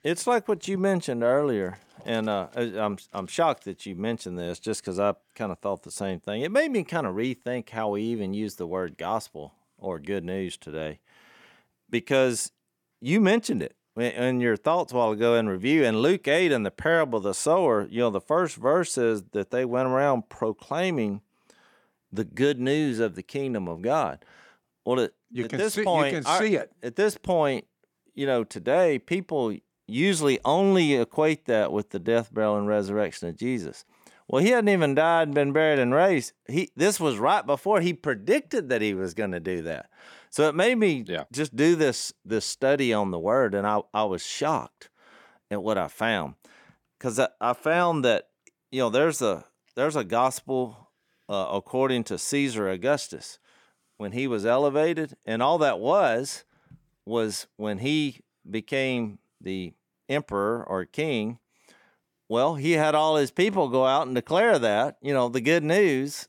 It's like what you mentioned earlier, and uh, I'm I'm shocked that you mentioned this, just because I kind of thought the same thing. It made me kind of rethink how we even use the word gospel or good news today, because you mentioned it. In your thoughts while go and review, and Luke eight in the parable of the sower, you know the first verse is that they went around proclaiming the good news of the kingdom of God. Well, it, you at this see, point, you can our, see it. At this point, you know today people usually only equate that with the death, burial, and resurrection of Jesus. Well, he hadn't even died and been buried and raised. He, this was right before he predicted that he was going to do that. So it made me yeah. just do this, this study on the word and I, I was shocked at what I found cuz I, I found that you know there's a there's a gospel uh, according to Caesar Augustus when he was elevated and all that was was when he became the emperor or king well he had all his people go out and declare that you know the good news